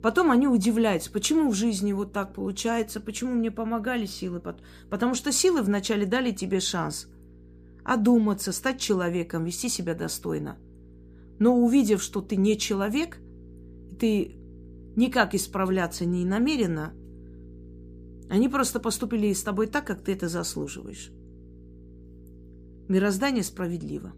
Потом они удивляются, почему в жизни вот так получается, почему мне помогали силы. Потому что силы вначале дали тебе шанс одуматься, стать человеком, вести себя достойно. Но увидев, что ты не человек, ты никак исправляться не намерена, они просто поступили с тобой так, как ты это заслуживаешь. Мироздание справедливо.